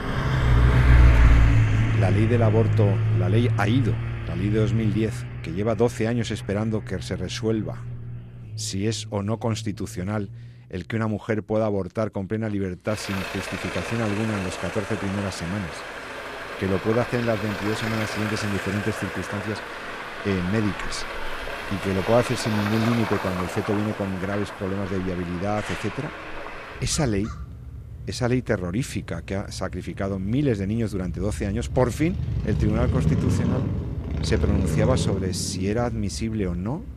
la ley del aborto, la ley ha ido, la ley de 2010, que lleva 12 años esperando que se resuelva si es o no constitucional el que una mujer pueda abortar con plena libertad sin justificación alguna en las 14 primeras semanas, que lo pueda hacer en las 22 semanas siguientes en diferentes circunstancias eh, médicas y que lo pueda hacer sin ningún límite cuando el feto viene con graves problemas de viabilidad, etc. Esa ley... Esa ley terrorífica que ha sacrificado miles de niños durante 12 años, por fin el Tribunal Constitucional se pronunciaba sobre si era admisible o no